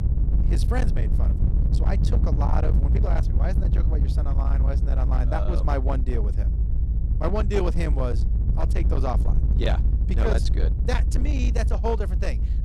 his friends made fun of him so i took a lot of when people ask me why isn't that joke about your son online why isn't that online that Uh-oh. was my one deal with him my one deal with him was i'll take those offline yeah because no, that's good that to me that's a whole different thing